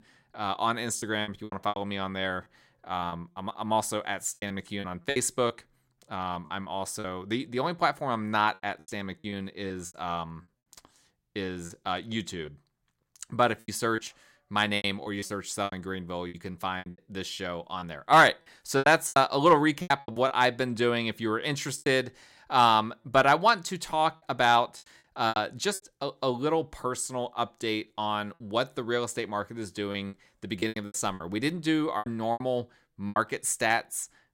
uh, on Instagram, if you want to follow me on there'm um, I'm, I'm also at Stan McCune on Facebook. Um, I'm also the the only platform I'm not at Stan McCune is um is uh, YouTube. but if you search, my name, or you search Selling Greenville, you can find this show on there. All right. So that's a, a little recap of what I've been doing if you were interested. Um, but I want to talk about uh, just a, a little personal update on what the real estate market is doing the beginning of the summer. We didn't do our normal market stats